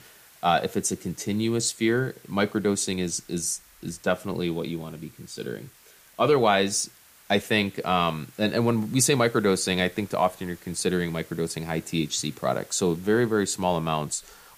Uh, if it's a continuous fear, microdosing is, is, is definitely what you want to be considering. Otherwise, I think, um, and, and when we say microdosing, I think too often you're considering microdosing high THC products. So very, very small amounts